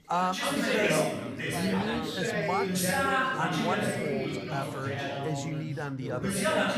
um, because you need as much on one pole's effort as you need on the other pole